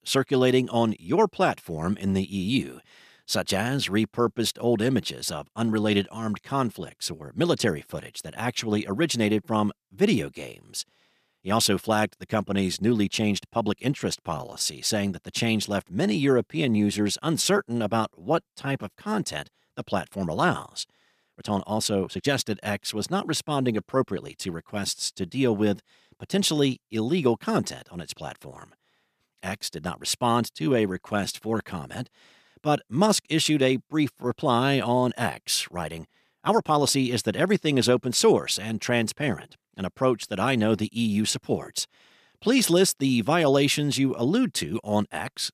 circulating on your platform in the EU, such as repurposed old images of unrelated armed conflicts or military footage that actually originated from video games. He also flagged the company's newly changed public interest policy, saying that the change left many European users uncertain about what type of content the platform allows. Raton also suggested X was not responding appropriately to requests to deal with potentially illegal content on its platform. X did not respond to a request for comment, but Musk issued a brief reply on X, writing, Our policy is that everything is open source and transparent an approach that i know the eu supports please list the violations you allude to on x